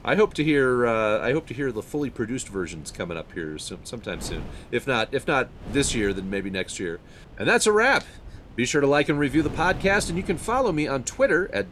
I hope to hear uh, I hope to hear the fully produced versions coming up here some, sometime soon if not if not this year then maybe next year and that's a wrap be sure to like and review the podcast and you can follow me on Twitter at